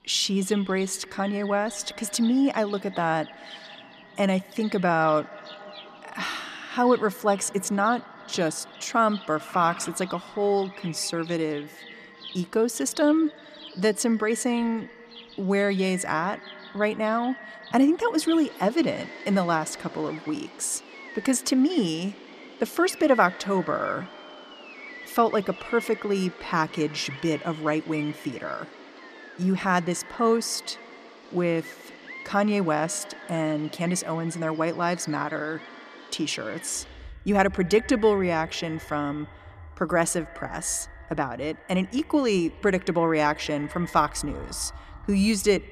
she's embraced kanye west because to me i look at that and i think about how it reflects it's not just trump or fox it's like a whole conservative Ecosystem that's embracing where Ye's at right now. And I think that was really evident in the last couple of weeks. Because to me, the first bit of October felt like a perfectly packaged bit of right wing theater. You had this post with Kanye West and Candace Owens in their White Lives Matter t shirts, you had a predictable reaction from progressive press. About it, and an equally predictable reaction from Fox News, who used it